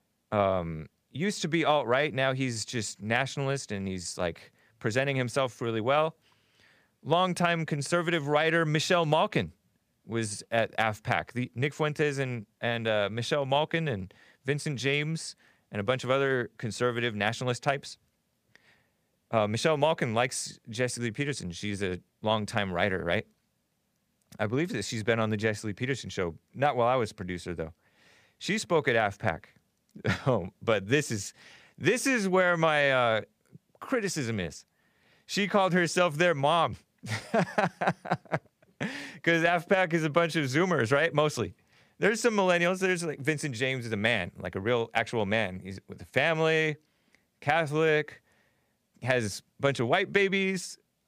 um, used to be alt right. Now he's just nationalist and he's like presenting himself really well. Longtime conservative writer, Michelle Malkin. Was at AFPAC. The, Nick Fuentes and, and uh, Michelle Malkin and Vincent James and a bunch of other conservative nationalist types. Uh, Michelle Malkin likes Jesse Lee Peterson. She's a longtime writer, right? I believe that she's been on the Jesse Lee Peterson show. Not while I was producer, though. She spoke at AFPAC. Oh, but this is, this is where my uh, criticism is. She called herself their mom. Because AFPAC is a bunch of zoomers, right? Mostly. There's some millennials. There's like Vincent James is a man, like a real actual man. He's with a family, Catholic, has a bunch of white babies,